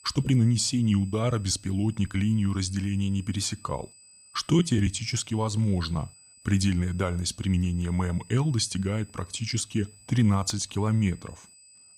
что при нанесении удара беспилотник линию разделения не пересекал что теоретически возможно. Предельная дальность применения ММЛ достигает практически 13 километров.